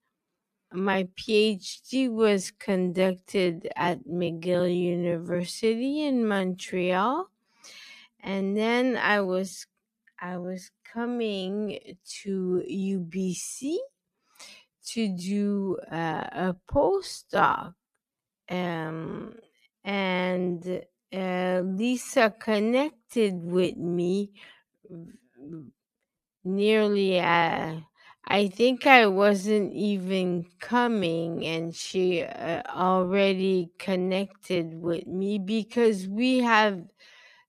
My PhD was conducted at McGill University in Montreal, and then I was I was coming to UBC to do uh, a postdoc, um, and uh, Lisa connected with me. V- nearly uh, I think I wasn't even coming and she uh, already connected with me because we have